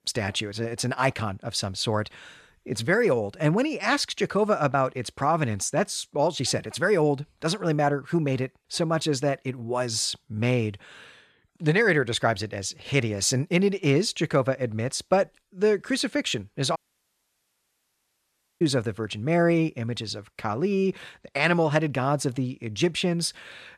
statue, it's, a, it's an icon of some sort. It's very old. And when he asks Jakova about its provenance, that's all she said. It's very old. Doesn't really matter who made it so much as that it was made. The narrator describes it as hideous. And, and it is, Jakova admits, but the crucifixion is statues of the Virgin Mary, images of Kali, the animal headed gods of the Egyptians.